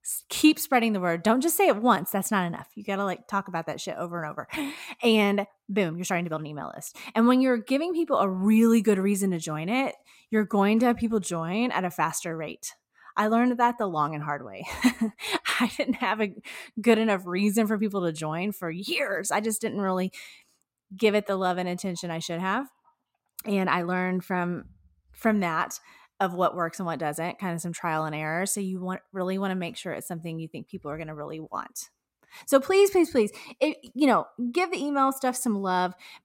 keep spreading the word. Don't just say it once. That's not enough. You got to like talk about that shit over and over. And boom, you're starting to build an email list. And when you're giving people a really good reason to join it, you're going to have people join at a faster rate. I learned that the long and hard way. I didn't have a good enough reason for people to join for years. I just didn't really give it the love and attention I should have. And I learned from from that of what works and what doesn't, kind of some trial and error. So you want really want to make sure it's something you think people are going to really want. So please, please, please, it, you know, give the email stuff some love.